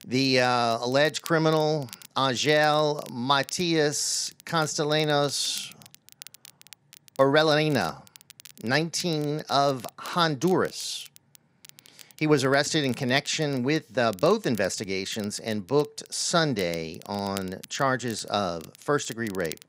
The uh, alleged criminal, Angel Matias Constelinos Orellana. 19 of Honduras. He was arrested in connection with uh, both investigations and booked Sunday on charges of first degree rape,